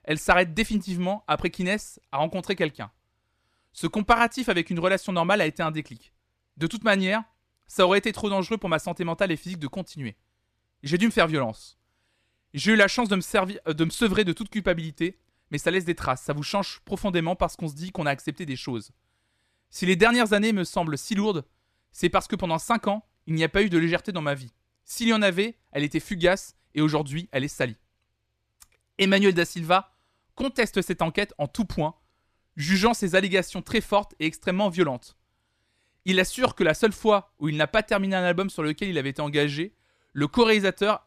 elle s'arrête définitivement, après qu'Inès a rencontré quelqu'un. Ce comparatif avec une relation normale a été un déclic. De toute manière, ça aurait été trop dangereux pour ma santé mentale et physique de continuer. J'ai dû me faire violence. J'ai eu la chance de me, servir, euh, de me sevrer de toute culpabilité, mais ça laisse des traces, ça vous change profondément parce qu'on se dit qu'on a accepté des choses. Si les dernières années me semblent si lourdes, c'est parce que pendant 5 ans, il n'y a pas eu de légèreté dans ma vie. S'il y en avait, elle était fugace et aujourd'hui, elle est salie. Emmanuel da Silva conteste cette enquête en tout point, jugeant ses allégations très fortes et extrêmement violentes. Il assure que la seule fois où il n'a pas terminé un album sur lequel il avait été engagé, le co-réalisateur